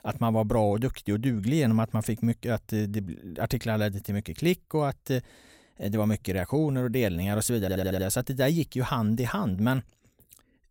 att man var bra och duktig och duglig genom att, man fick mycket, att det, artiklarna ledde till mycket klick och att det var mycket reaktioner och delningar och så vidare. Så att det där gick ju hand i hand men